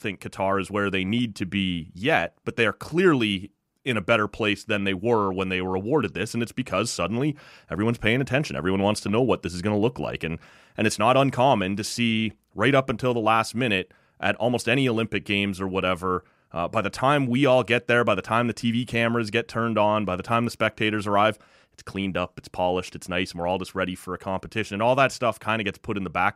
think Qatar is where they need to be yet but they're clearly in a better place than they were when they were awarded this and it's because suddenly everyone's paying attention everyone wants to know what this is going to look like and and it's not uncommon to see right up until the last minute at almost any Olympic Games or whatever, uh, by the time we all get there, by the time the TV cameras get turned on, by the time the spectators arrive, it's cleaned up, it's polished, it's nice, and we're all just ready for a competition. And all that stuff kind of gets put in the